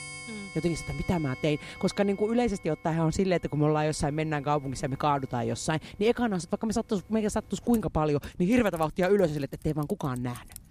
Jotenkin sitä, että mitä mä tein. Koska niinku yleisesti ottaen on silleen, että kun me ollaan jossain, mennään kaupungissa ja me kaadutaan jossain, niin ekana, on, että vaikka me sattus, meikä kuinka paljon, niin hirveätä vauhtia ylös ja sille, että ei vaan kukaan nähnyt.